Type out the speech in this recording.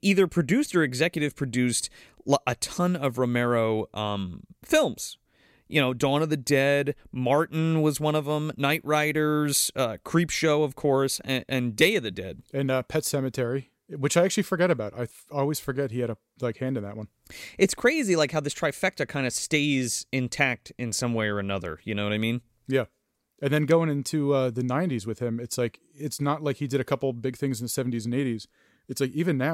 either produced or executive produced a ton of Romero um, films, you know, Dawn of the Dead. Martin was one of them. Knight Riders, uh, Creepshow, of course, and, and Day of the Dead and uh, Pet Cemetery. Which I actually forget about. I th- always forget he had a like hand in that one. It's crazy, like how this trifecta kind of stays intact in some way or another. You know what I mean? Yeah. And then going into uh, the '90s with him, it's like it's not like he did a couple big things in the '70s and '80s. It's like even